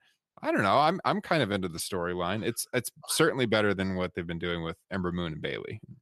uh, I don't know. I'm I'm kind of into the storyline. It's it's certainly better than what they've been doing with Ember Moon and Bailey.